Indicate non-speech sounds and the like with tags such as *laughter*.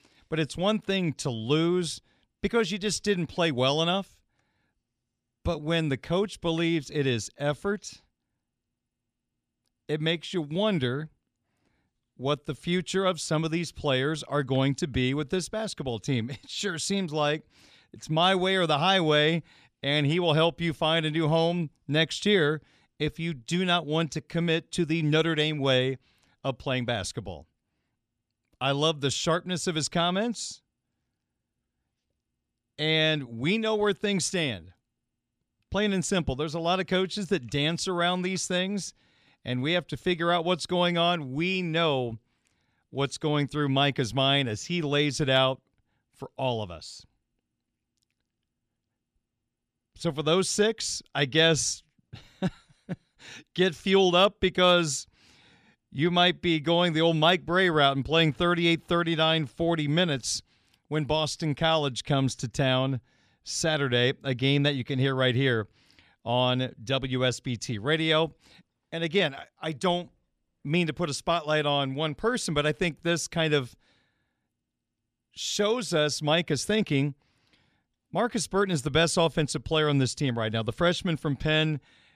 But it's one thing to lose because you just didn't play well enough. But when the coach believes it is effort, it makes you wonder what the future of some of these players are going to be with this basketball team. It sure seems like it's my way or the highway and he will help you find a new home next year if you do not want to commit to the Notre Dame way of playing basketball. I love the sharpness of his comments and we know where things stand. Plain and simple, there's a lot of coaches that dance around these things. And we have to figure out what's going on. We know what's going through Micah's mind as he lays it out for all of us. So, for those six, I guess *laughs* get fueled up because you might be going the old Mike Bray route and playing 38, 39, 40 minutes when Boston College comes to town Saturday, a game that you can hear right here on WSBT Radio. And again, I don't mean to put a spotlight on one person, but I think this kind of shows us, Mike is thinking, Marcus Burton is the best offensive player on this team right now. The freshman from Penn